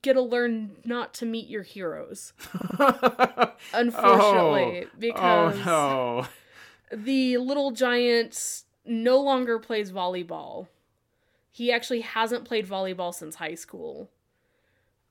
get to learn not to meet your heroes unfortunately oh. because oh no The little giant no longer plays volleyball. He actually hasn't played volleyball since high school.